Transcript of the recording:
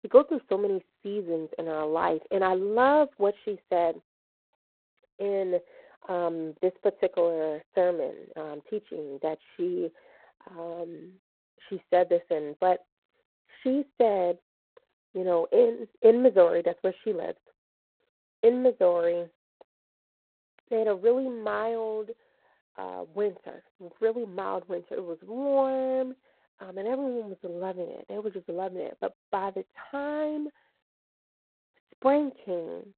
we go through so many seasons in our life, and I love what she said in um, this particular sermon um, teaching that she um, she said this in. But she said, you know, in in Missouri, that's where she lives. In Missouri, they had a really mild uh winter really mild winter it was warm um, and everyone was loving it they were just loving it but by the time spring came